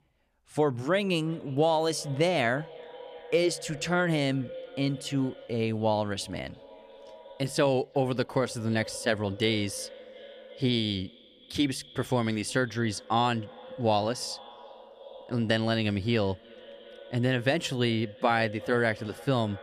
For bringing Wallace there is to turn him into a walrus man. And so, over the course of the next several days, he keeps performing these surgeries on Wallace and then letting him heal. And then, eventually, by the third act of the film,